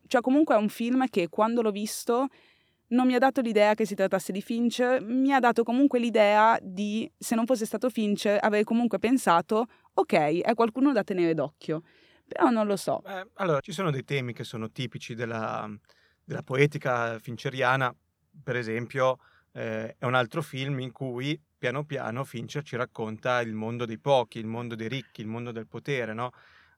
Cioè comunque è un film che quando l'ho visto non mi ha dato l'idea che si trattasse di Fincher. Mi ha dato comunque l'idea di, se non fosse stato Fincher, avrei comunque pensato... Ok, è qualcuno da tenere d'occhio, però non lo so. Beh, allora, ci sono dei temi che sono tipici della, della poetica finceriana. Per esempio, eh, è un altro film in cui piano piano Fincher ci racconta il mondo dei pochi, il mondo dei ricchi, il mondo del potere, no?